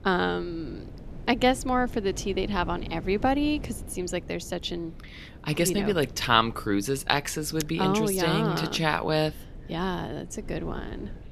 Um, I guess more for the tea they'd have on everybody, because it seems like there's such an. I guess maybe know, like Tom Cruise's exes would be interesting oh, yeah. to chat with. Yeah, that's a good one.